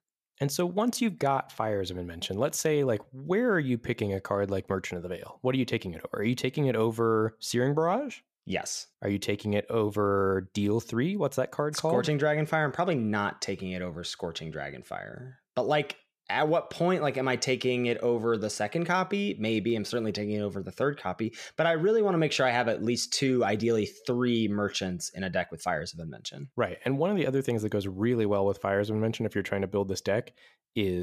and so once you've got fires of invention let's say like where are you picking a card like merchant of the veil what are you taking it over are you taking it over searing barrage Yes, are you taking it over deal 3? What's that card Scorching called? Scorching Dragonfire, I'm probably not taking it over Scorching Dragonfire. But like at what point like am I taking it over the second copy? Maybe I'm certainly taking it over the third copy, but I really want to make sure I have at least 2, ideally 3 merchants in a deck with Fires of Invention. Right. And one of the other things that goes really well with Fires of Invention if you're trying to build this deck